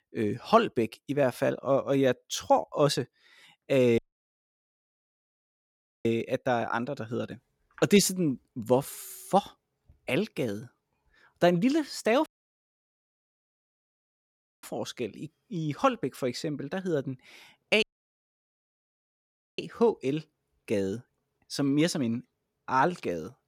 øh, Holbæk i hvert fald, og, og jeg tror også, øh, at der er andre, der hedder det. Og det er sådan, hvorfor Algade? Der er en lille staveforskel. I, i Holbæk for eksempel, der hedder den AHL-gade. Som mere som en algade